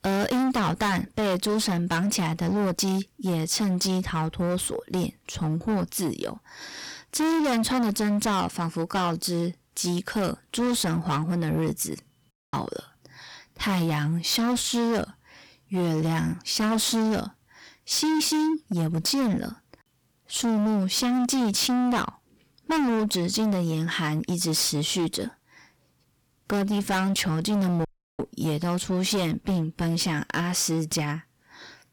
而因导弹被诸神绑起来的洛基也趁机逃脱锁链，重获自由。这一连串的征兆仿佛告知：即刻，诸神黄昏的日子到了。太阳消失了，月亮消失了，星星也不见了，树木相继倾倒，漫无止境的严寒一直持续着。各地方囚禁的魔也都出现，并奔向阿斯加